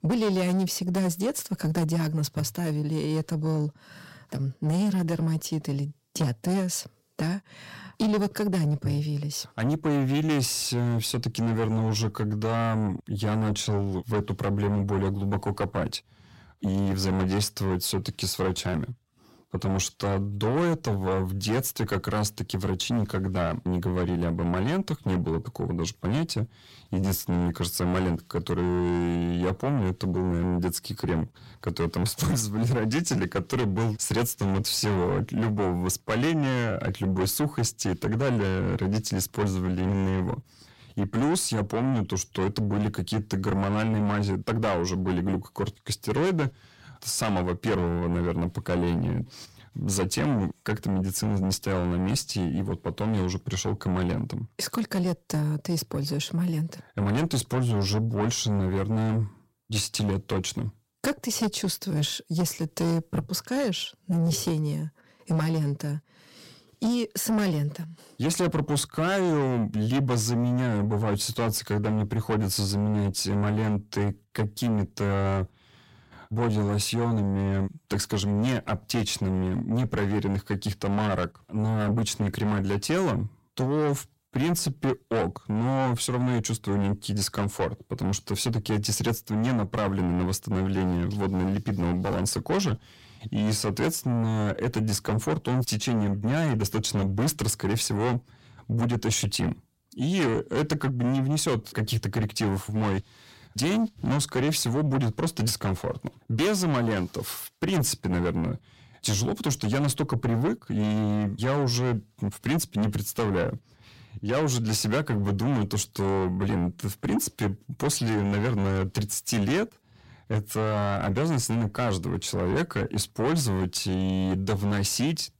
Были ли они всегда с детства, когда диагноз поставили, и это был там, нейродерматит или диатез? Да? Или вот когда они появились? Они появились все-таки, наверное, уже, когда я начал в эту проблему более глубоко копать и взаимодействовать все-таки с врачами. Потому что до этого в детстве как раз-таки врачи никогда не говорили об эмолентах, не было такого даже понятия. Единственное, мне кажется, эмолент, который я помню, это был, наверное, детский крем, который там использовали родители, который был средством от всего, от любого воспаления, от любой сухости и так далее. Родители использовали именно его. И плюс я помню то, что это были какие-то гормональные мази. Тогда уже были глюкокортикостероиды, самого первого, наверное, поколения. Затем как-то медицина не стояла на месте, и вот потом я уже пришел к эмолентам. И сколько лет ты используешь эмоленты? Эмоленты использую уже больше, наверное, 10 лет точно. Как ты себя чувствуешь, если ты пропускаешь нанесение эмолента и с эмолентом? Если я пропускаю, либо заменяю. Бывают ситуации, когда мне приходится заменять эмоленты какими-то боди-лосьонами, так скажем, не аптечными, не проверенных каких-то марок на обычные крема для тела, то в принципе ок, но все равно я чувствую некий дискомфорт, потому что все-таки эти средства не направлены на восстановление водно-липидного баланса кожи, и, соответственно, этот дискомфорт, он в течение дня и достаточно быстро, скорее всего, будет ощутим. И это как бы не внесет каких-то коррективов в мой день, но, скорее всего, будет просто дискомфортно. Без эмолентов, в принципе, наверное, тяжело, потому что я настолько привык, и я уже, в принципе, не представляю. Я уже для себя как бы думаю то, что, блин, это, в принципе, после, наверное, 30 лет это обязанность, наверное, каждого человека использовать и довносить